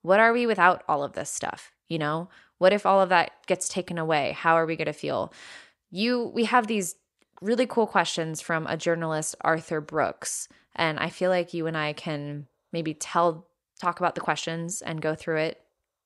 what are we without all of this stuff? You know, what if all of that gets taken away? How are we going to feel? You, we have these. Really cool questions from a journalist, Arthur Brooks. And I feel like you and I can maybe tell, talk about the questions and go through it,